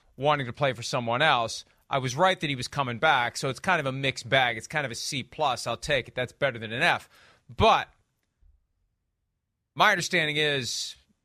wanting to play for someone else. I was right that he was coming back, so it's kind of a mixed bag. It's kind of a C plus. I'll take it. That's better than an F. But my understanding is